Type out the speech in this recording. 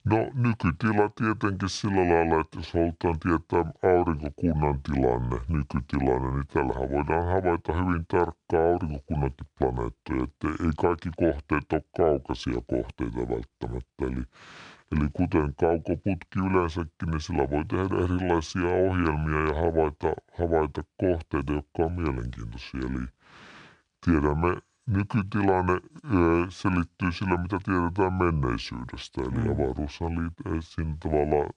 No nykytila tietenkin sillä lailla, että jos halutaan tietää aurinkokunnan tilanne, nykytilanne, niin tällähän voidaan havaita hyvin tarkkaa aurinkokunnankin planeettoja. Että ei kaikki kohteet ole kaukaisia kohteita välttämättä. Eli, eli kuten kaukoputki yleensäkin, niin sillä voi tehdä erilaisia ohjelmia ja havaita, havaita kohteita, jotka on mielenkiintoisia. Eli, Tiedämme, nykytilanne selittyy sillä, mitä tiedetään menneisyydestä, eli mm-hmm. avaruus on siinä tavalla,